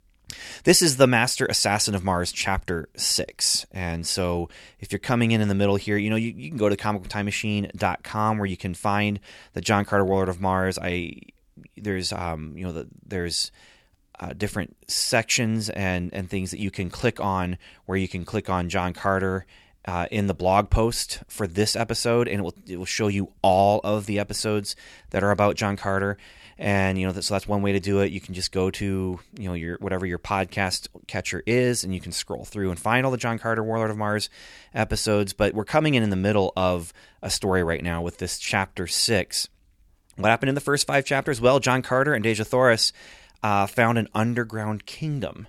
this is the master assassin of mars chapter 6 and so if you're coming in in the middle here you know you, you can go to comic machine.com where you can find the john carter world of mars I there's um, you know the, there's uh, different sections and and things that you can click on where you can click on john carter uh, in the blog post for this episode, and it will, it will show you all of the episodes that are about John Carter, and you know that, so that's one way to do it. You can just go to you know your whatever your podcast catcher is, and you can scroll through and find all the John Carter Warlord of Mars episodes. But we're coming in in the middle of a story right now with this chapter six. What happened in the first five chapters? Well, John Carter and Dejah Thoris uh, found an underground kingdom